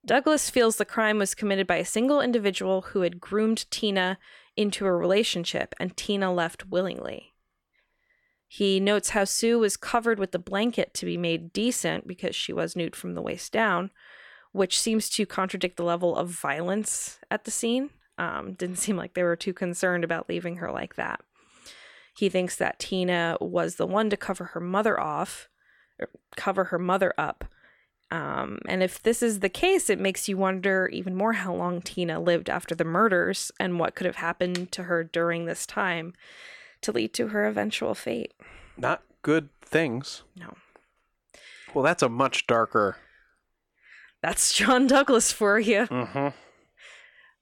Douglas feels the crime was committed by a single individual who had groomed Tina into a relationship, and Tina left willingly. He notes how Sue was covered with the blanket to be made decent because she was nude from the waist down, which seems to contradict the level of violence at the scene. Um, didn't seem like they were too concerned about leaving her like that. He thinks that Tina was the one to cover her mother off, or cover her mother up. Um, and if this is the case, it makes you wonder even more how long Tina lived after the murders and what could have happened to her during this time to lead to her eventual fate. Not good things. No. Well, that's a much darker. That's John Douglas for you. Mm-hmm.